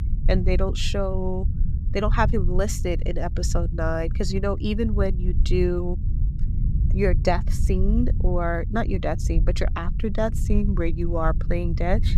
and they don't show they don't have him listed in episode 9 because you know even when you do your death scene or not your death scene but your after death scene where you are playing dead